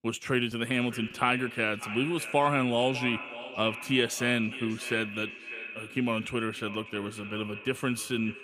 was traded to the Hamilton Tiger Cats, I believe it was Farhan Lalji of TSN who said that who came out on Twitter said, "Look, there was a bit of a difference in.